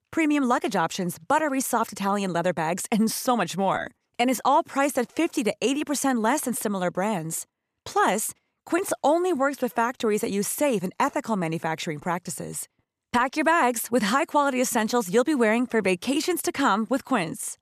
premium luggage options, buttery soft Italian leather bags, and so much more. And is all priced at 50 to 80% less than similar brands. Plus, Quince only works with factories that use safe and ethical manufacturing practices. Pack your bags with high-quality essentials you'll be wearing for vacations to come with Quince.